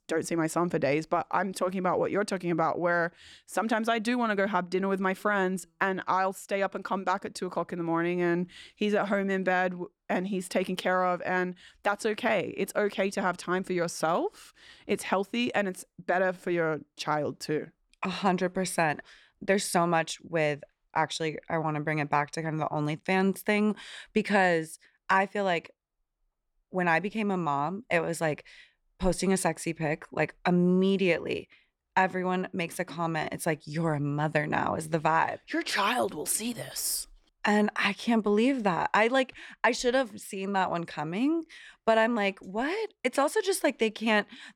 don't see my son for days, but I'm talking about what you're talking about, where sometimes I do want to go have dinner with my friends and I'll stay up and come back at two o'clock in the morning and he's at home in bed. W- and he's taken care of, and that's okay. It's okay to have time for yourself. It's healthy and it's better for your child too. A hundred percent. There's so much with actually, I wanna bring it back to kind of the OnlyFans thing because I feel like when I became a mom, it was like posting a sexy pic, like immediately everyone makes a comment. It's like, you're a mother now, is the vibe. Your child will see this. And I can't believe that. I like I should have seen that one coming, but I'm like, what? It's also just like they can't,